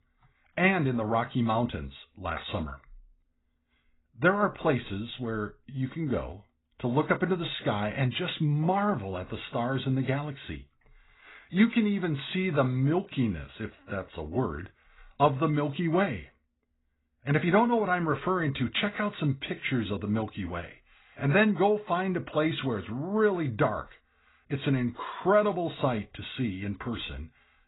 and in the Rocky Mountains last summer. There are places where you can go to look up into the sky and just marvel at the stars in the galaxy. You can even see the milkiness, if that's a word, of the Milky Way. And if you don't know what I'm referring to, check out some pictures of the Milky Way. And then go find a place where it's really dark. It's an incredible sight to see in person,